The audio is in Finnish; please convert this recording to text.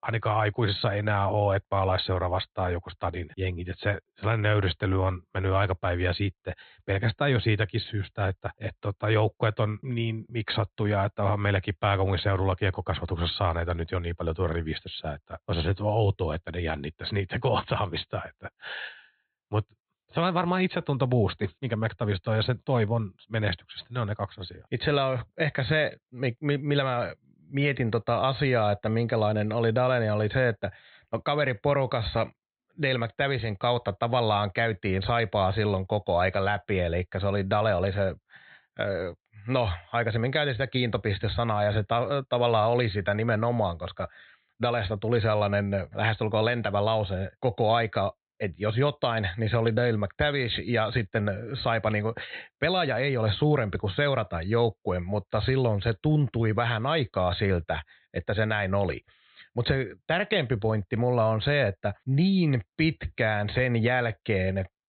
ainakaan aikuisessa enää ole, että paalaisseura vastaa joku stadin jengit. Et se, sellainen nöyristely on mennyt aikapäiviä sitten pelkästään jo siitäkin syystä, että että tota joukkueet on niin miksattuja, että onhan meilläkin pääkaupungin seudulla kiekokasvatuksessa saaneita nyt jo niin paljon tuolla rivistössä, että osa se että on outoa, että ne jännittäisi niitä kohtaamista. Se on varmaan itse tunto boosti, minkä me ja sen toivon menestyksestä. Ne on ne kaksi asiaa. Itsellä on ehkä se, millä mä Mietin tuota asiaa, että minkälainen oli Dalenia. Niin oli se, että kaveri porukassa Dilma tävisin kautta tavallaan käytiin saipaa silloin koko aika läpi. Eli se oli Dale, oli se. No, aikaisemmin käytiin sitä kiintopistösanaa ja se ta- tavallaan oli sitä nimenomaan, koska Dalesta tuli sellainen lähestulkoon lentävä lause koko aika. Et jos jotain, niin se oli Dale McTavish ja sitten saipa niinku, pelaaja ei ole suurempi kuin seurata joukkueen, mutta silloin se tuntui vähän aikaa siltä, että se näin oli. Mutta se tärkeämpi pointti mulla on se, että niin pitkään sen jälkeen,